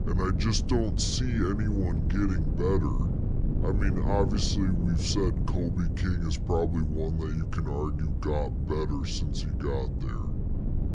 and I just don't see anyone getting better. I mean, obviously, we've said Kobe King is probably one that you can argue got better since he got there.